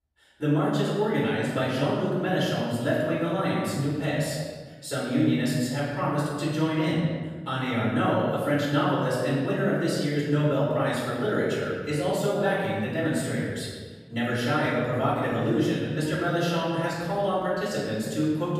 The march is organized by Jean-Luc Mélenchon's left-wing alliance Nupes. Some unionists have promised to join in. Anne Arnault, a French novelist and winner of this year's Nobel Prize for Literature, is also backing the demonstrators. Never shy of a provocative allusion, Mr. Mélenchon has called on participants to quote,